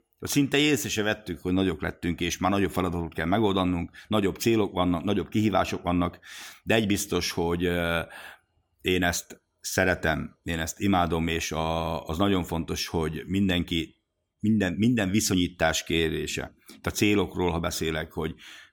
szinte észre se vettük, hogy nagyok lettünk, és már nagyobb feladatot kell megoldanunk, nagyobb célok vannak, nagyobb kihívások vannak, de egy biztos, hogy én ezt. Szeretem, én ezt imádom, és az nagyon fontos, hogy mindenki, minden, minden viszonyítás kérése, Tehát a célokról, ha beszélek, hogy